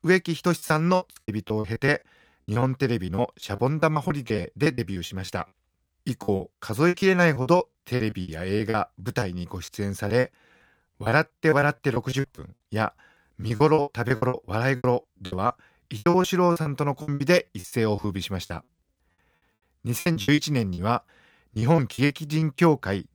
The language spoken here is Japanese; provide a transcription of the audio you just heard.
植木人志さんの付け人を経て日本テレビのシャボン玉ホリデーでデビューしました以降数えきれないほどテレビや映画舞台にご出演され「笑って笑って60分」や「見頃食べ頃笑い頃」では伊藤志郎さんとのコンビで一世を風靡しました2011年には日本喜劇人協会